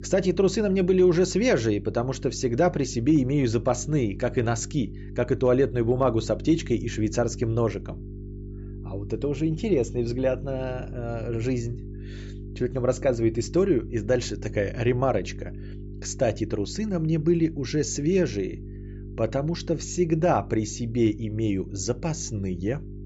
Кстати, трусы на мне были уже свежие, потому что всегда при себе имею запасные, как и носки, как и туалетную бумагу с аптечкой и швейцарским ножиком. А вот это уже интересный взгляд на э, жизнь. Человек нам рассказывает историю, и дальше такая ремарочка. Кстати, трусы на мне были уже свежие, потому что всегда при себе имею запасные,